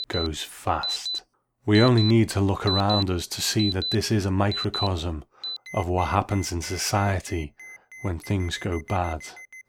goes fast. We only need to look around us to see that this is a microcosm of what happens in society when things go bad.